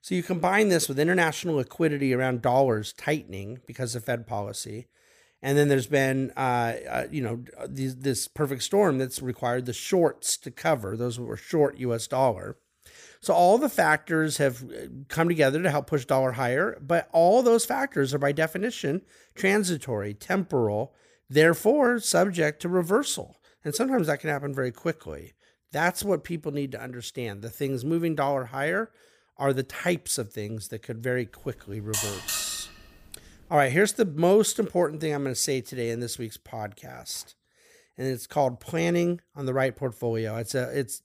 so you combine this with international liquidity around dollars tightening because of fed policy and then there's been uh, uh, you know th- this perfect storm that's required the shorts to cover those who were short us dollar so, all the factors have come together to help push dollar higher, but all those factors are by definition transitory, temporal, therefore subject to reversal. And sometimes that can happen very quickly. That's what people need to understand. The things moving dollar higher are the types of things that could very quickly reverse. All right, here's the most important thing I'm going to say today in this week's podcast and it's called planning on the right portfolio it's a it's